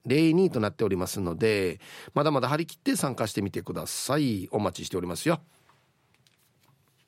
なっておりますので、まだまだ張り切って参加してみてください。お待ちしておりますよ。